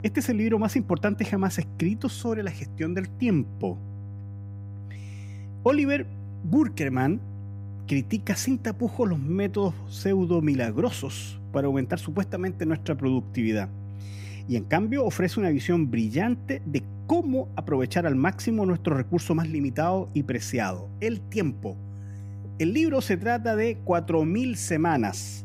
Este es el libro más importante jamás escrito sobre la gestión del tiempo. Oliver Burkerman critica sin tapujos los métodos pseudo milagrosos para aumentar supuestamente nuestra productividad. Y en cambio ofrece una visión brillante de cómo aprovechar al máximo nuestro recurso más limitado y preciado, el tiempo. El libro se trata de 4.000 semanas